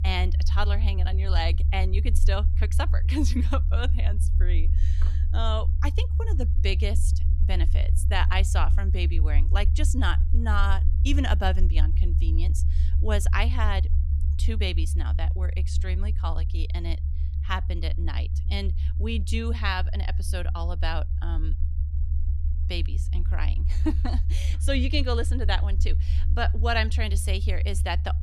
and a toddler hanging on your leg, and you can still cook supper because you got both hands free. Uh, I think one of the biggest benefits that I saw from baby wearing, like just not not even above and beyond convenience, was I had two babies now that were extremely colicky, and it happened at night. And we do have an episode all about. Um, Babies and crying. so, you can go listen to that one too. But what I'm trying to say here is that the